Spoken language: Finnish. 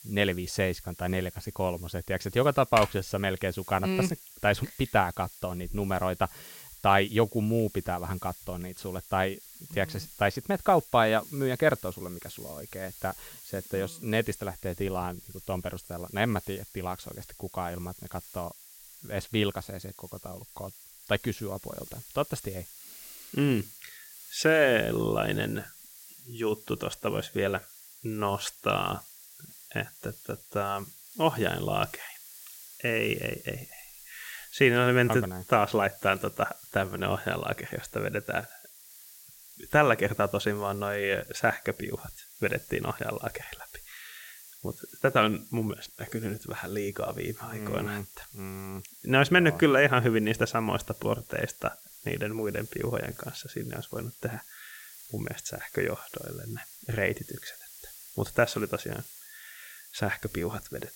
tai 483, Et jäkset, joka tapauksessa melkein sun kannattaisi, mm. tai sun pitää katsoa niitä numeroita, tai joku muu pitää vähän katsoa niitä sulle, tai... Mm-hmm. Tiiäksä, tai sitten menet kauppaan ja myyjä kertoo sulle, mikä sulla on oikein. Että, se, että jos netistä lähtee tilaan niin kuin ton perusteella, niin en mä tiedä, tilaako oikeasti kukaan ilman, että ne katsoo, edes vilkasee se koko taulukkoon tai kysyy apuilta. Toivottavasti ei. Mm. Sellainen juttu tuosta voisi vielä nostaa, että tota, ohjainlaake. Ei, ei, ei, ei, Siinä oli menty taas laittaa tota, tämmöinen ohjainlaake, josta vedetään Tällä kertaa tosin vaan noin sähköpiuhat vedettiin ohjaan laakerin läpi. Mutta tätä on mun mielestä näkynyt nyt vähän liikaa viime aikoina. Mm. Että... Mm. Ne olisi mennyt kyllä ihan hyvin niistä samoista porteista niiden muiden piuhojen kanssa. Sinne olisi voinut tehdä mun mielestä sähköjohdoille ne reititykset. Mutta tässä oli tosiaan sähköpiuhat